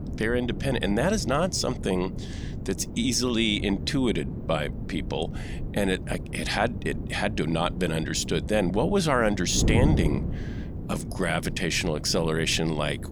they're independent, and that is not something that's easily intuited by people. And it it had it had to not been understood then. What was our understanding of gravitational acceleration like